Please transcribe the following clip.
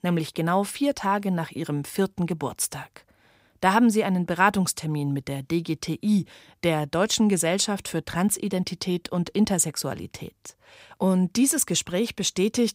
nämlich genau vier Tage nach ihrem vierten Geburtstag. Da haben sie einen Beratungstermin mit der DGTI, der Deutschen Gesellschaft für Transidentität und Intersexualität. Und dieses Gespräch